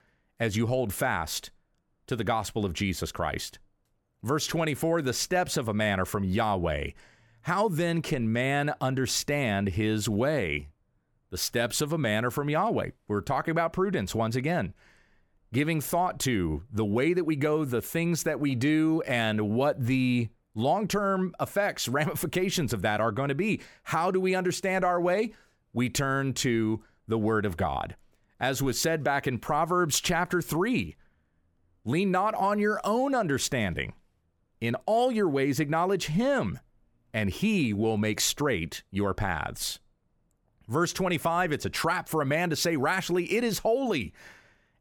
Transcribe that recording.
as you hold fast to the gospel of Jesus Christ. Verse 24, the steps of a man are from Yahweh. How then can man understand his way? The steps of a man are from Yahweh. We're talking about prudence once again, giving thought to the way that we go, the things that we do, and what the long term effects, ramifications of that are going to be. How do we understand our way? We turn to the Word of God. As was said back in Proverbs chapter 3, lean not on your own understanding. In all your ways, acknowledge Him, and He will make straight your paths. Verse 25, it's a trap for a man to say rashly, It is holy.